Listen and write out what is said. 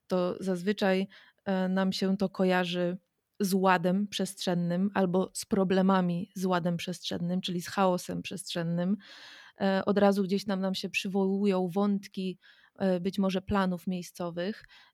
to zazwyczaj nam się to kojarzy. Z ładem przestrzennym albo z problemami z ładem przestrzennym, czyli z chaosem przestrzennym. Od razu gdzieś tam, nam się przywołują wątki być może planów miejscowych,